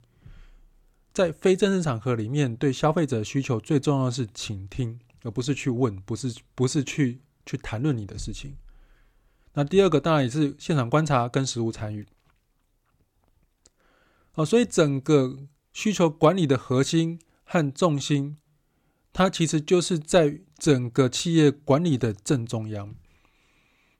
。在非正式场合里面，对消费者的需求最重要的是倾听。而不是去问，不是不是去去谈论你的事情。那第二个当然也是现场观察跟实物参与。好、哦，所以整个需求管理的核心和重心，它其实就是在整个企业管理的正中央